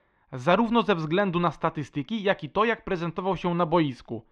Zarówno ze względu na statystyki, jak i to jak prezentował się na boisku.